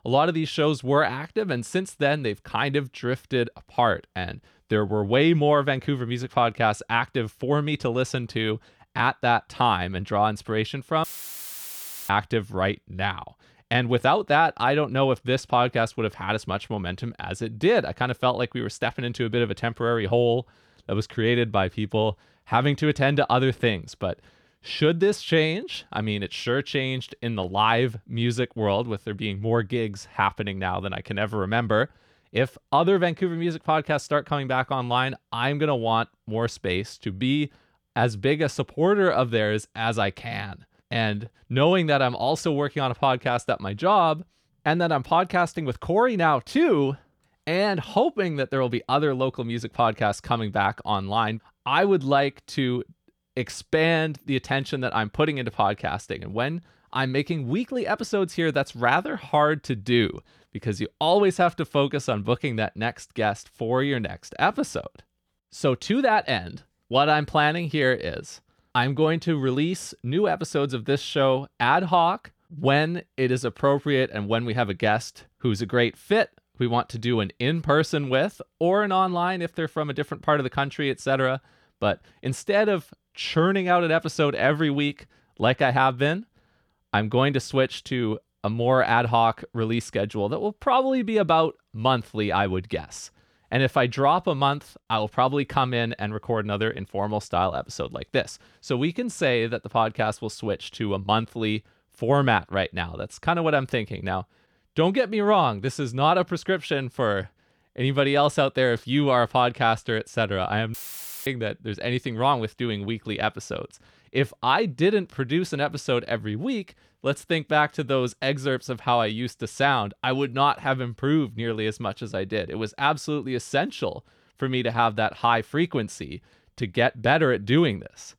a lot of these shows were active. And since then, they've kind of drifted apart. And there were way more Vancouver music podcasts active for me to listen to at that time and draw inspiration from active right now. And without that, I don't know if this podcast would have had as much momentum as it did. I kind of felt like we were stepping into a bit of a temporary hole that was created by people having to attend to other things. But should this change, I mean, it sure changed in the live music world with there being more gigs happening now than I can ever remember. If other Vancouver music podcasts start coming back online, I'm going to want more space to be as big a supporter of theirs as I can. And knowing that I'm also working on a podcast at my job and that I'm podcasting with Corey now too, and hoping that there will be other local music podcasts coming back online, I would like to expand the attention that I'm putting into podcasting and when I'm making weekly episodes here that's rather hard to do because you always have to focus on booking that next guest for your next episode. So to that end, what I'm planning here is I'm going to release new episodes of this show ad hoc when it is appropriate and when we have a guest who's a great fit, we want to do an in-person with or an online if they're from a different part of the country, etc., but instead of Churning out an episode every week, like I have been, I'm going to switch to a more ad hoc release schedule that will probably be about monthly, I would guess. And if I drop a month, I'll probably come in and record another informal style episode like this. So we can say that the podcast will switch to a monthly format right now. That's kind of what I'm thinking. Now, don't get me wrong, this is not a prescription for. Anybody else out there, if you are a podcaster, et cetera, I am saying that there's anything wrong with doing weekly episodes. If I didn't produce an episode every week, let's think back to those excerpts of how I used to sound, I would not have improved nearly as much as I did. It was absolutely essential for me to have that high frequency to get better at doing this.